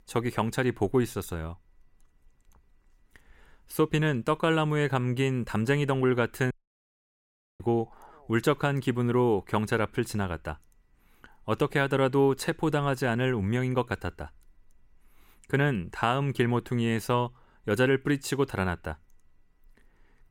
저기 경찰이 보고 있었어요.소피는 떡갈나무에 감긴 담쟁이 덩굴 같은 데리고 울적한 기분으로 경찰 앞을 지나갔다. 어떻게 하더라도 체포당하지 않을 운명인 것 같았다. 그는 다음 길모퉁이에서 여자를 뿌리치고 달아났다.